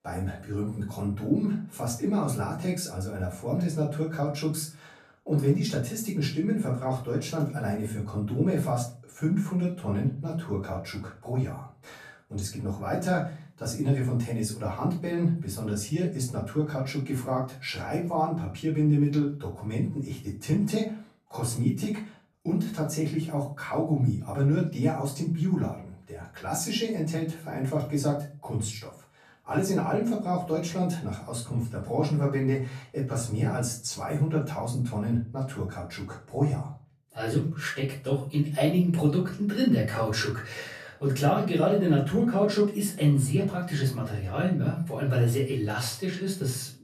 beim berühmten Kondom fast immer aus Latex also einer Form des Naturkautschuks und wenn die statistiken stimmen verbraucht deutschland alleine für kondome fast 500 tonnen naturkautschuk pro jahr und es geht noch weiter das innere von tennis oder handbällen besonders hier ist naturkautschuk gefragt schreibwaren papierbindemittel dokumenten echte tinte kosmetik und tatsächlich auch Kaugummi, aber nur der aus dem Bioladen. Der klassische enthält, vereinfacht gesagt, Kunststoff. Alles in allem verbraucht Deutschland nach Auskunft der Branchenverbände etwas mehr als 200.000 Tonnen Naturkautschuk pro Jahr. Also steckt doch in einigen Produkten drin, der Kautschuk. Und klar, gerade der Naturkautschuk ist ein sehr praktisches Material, ja? vor allem, weil er sehr elastisch ist. Das